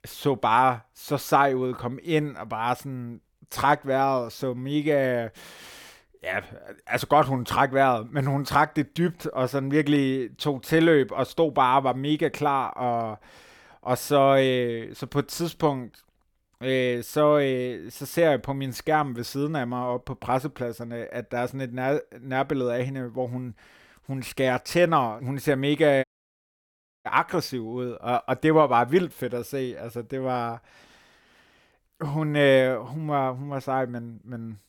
så bare så sej ud, kom ind og bare sådan træk vejret, så mega... Ja, altså godt, hun træk vejret, men hun træk det dybt, og sådan virkelig tog tilløb, og stod bare og var mega klar, og, og så, øh, så på et tidspunkt, øh, så, øh, så, ser jeg på min skærm ved siden af mig, og på pressepladserne, at der er sådan et nær- nærbillede af hende, hvor hun, hun, skærer tænder, hun ser mega aggressiv ud, og, og, det var bare vildt fedt at se, altså det var, hun, øh, hun var, hun var sej, men, men,